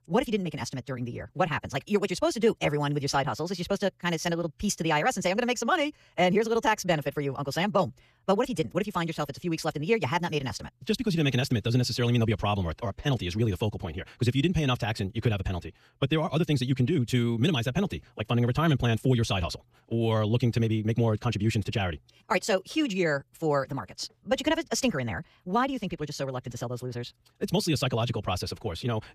What if you didn't make an estimate during the year? What happens? Like you're what you're supposed to do, everyone, with your side hustles, is you're supposed to kind of send a little piece to the IRS and say, I'm gonna make some money. And here's a little tax benefit for you, Uncle Sam. Boom. But what if you didn't? What if you find yourself it's a few weeks left in the year, you have not made an estimate? Just because you didn't make an estimate doesn't necessarily mean there'll be a problem or a, or a penalty is really the focal point here, cuz if you didn't pay enough tax and you could have a penalty. But there are other things that you can do to minimize that penalty, like funding a retirement plan for your side hustle or looking to maybe make more contributions to charity. All right, so huge year for the markets. But you could have a, a stinker in there. Why do you think people are just so reluctant to sell those losers? It's mostly a psychological process, of course. You know,